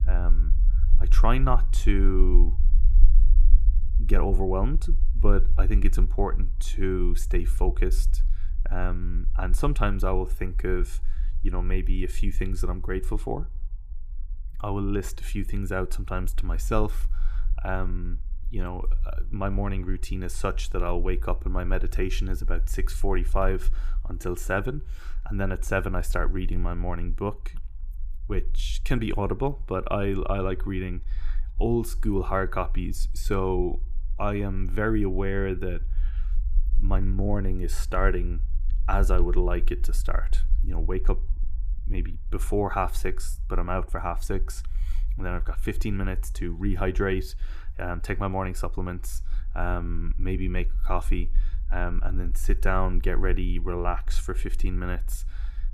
Um, I try not to get overwhelmed, but I think it's important to stay focused. Um, and sometimes I will think of, you know, maybe a few things that I'm grateful for. I will list a few things out sometimes to myself. Um, you know my morning routine is such that i'll wake up and my meditation is about 6.45 until 7 and then at 7 i start reading my morning book which can be audible but I, I like reading old school hard copies so i am very aware that my morning is starting as i would like it to start you know wake up maybe before half six but i'm out for half six then i've got 15 minutes to rehydrate um, take my morning supplements um, maybe make a coffee um, and then sit down get ready relax for 15 minutes